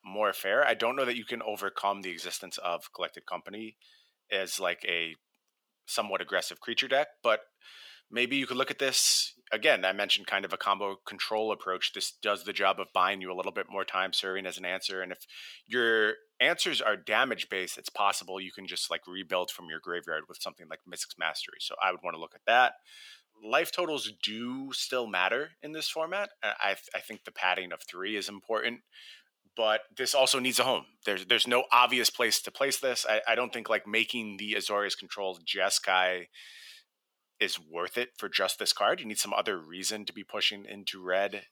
more fair i don't know that you can overcome the existence of collected company as like a somewhat aggressive creature deck but maybe you could look at this again i mentioned kind of a combo control approach this does the job of buying you a little bit more time serving as an answer and if you're Answers are damage based. It's possible you can just like rebuild from your graveyard with something like Mystic's Mastery. So I would want to look at that. Life totals do still matter in this format. I, th- I think the padding of three is important, but this also needs a home. There's there's no obvious place to place this. I, I don't think like making the Azorius control Jeskai is worth it for just this card. You need some other reason to be pushing into red.